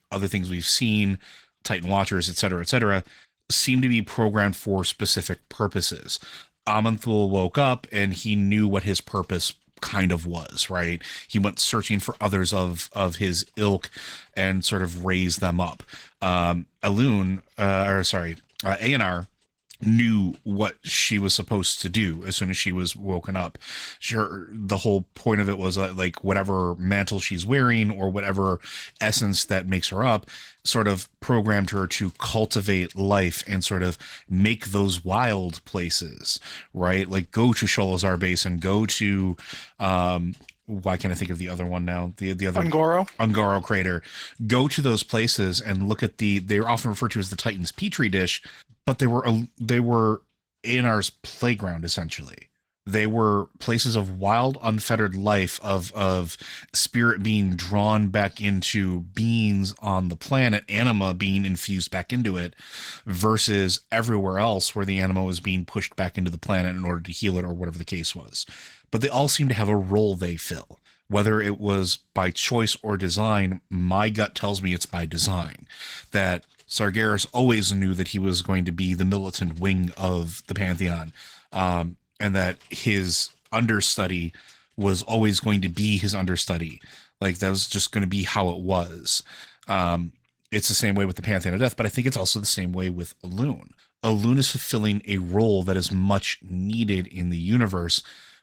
other things we've seen, Titan Watchers, etc., cetera, etc., cetera, seem to be programmed for specific purposes. Amanthul woke up and he knew what his purpose was kind of was right he went searching for others of of his ilk and sort of raised them up um aloon uh or sorry uh, anr Knew what she was supposed to do as soon as she was woken up. Sure, the whole point of it was like whatever mantle she's wearing or whatever essence that makes her up, sort of programmed her to cultivate life and sort of make those wild places, right? Like go to Sholazar Basin, go to, um, why can't I think of the other one now? The the other Um Ungoro Ungoro Crater. Go to those places and look at the. They're often referred to as the Titans' petri dish but they were they were anar's playground essentially they were places of wild unfettered life of of spirit being drawn back into beings on the planet anima being infused back into it versus everywhere else where the anima was being pushed back into the planet in order to heal it or whatever the case was but they all seem to have a role they fill whether it was by choice or design my gut tells me it's by design that Sargeras always knew that he was going to be the militant wing of the Pantheon um, and that his understudy was always going to be his understudy. Like that was just going to be how it was. Um, it's the same way with the Pantheon of Death, but I think it's also the same way with Alun. Alun is fulfilling a role that is much needed in the universe,